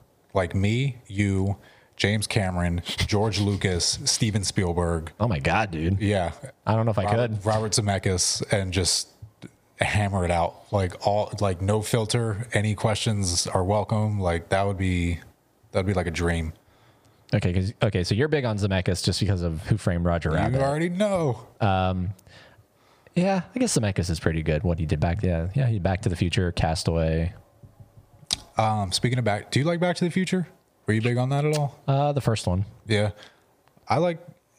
like me, you, James Cameron, George Lucas, Steven Spielberg. Oh my god, dude. Yeah. I don't know if Robert, I could. Robert Zemeckis and just hammer it out like all like no filter. Any questions are welcome. Like that would be that would be like a dream. Okay, okay, so you're big on Zemeckis just because of Who Framed Roger Rabbit. You Raggo. already know. Um, yeah, I guess Zemeckis is pretty good. What he did back yeah, Yeah, he did Back to the Future, Castaway. Um, speaking of Back, do you like Back to the Future? Were you big on that at all? Uh, the first one. Yeah, I like.